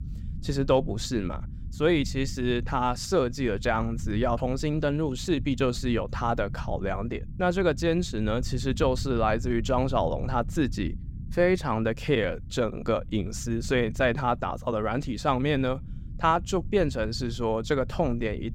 ？其实都不是嘛。所以其实他设计了这样子要重新登录，势必就是有他的考量点。那这个坚持呢，其实就是来自于张小龙他自己非常的 care 整个隐私，所以在他打造的软体上面呢。它就变成是说，这个痛点一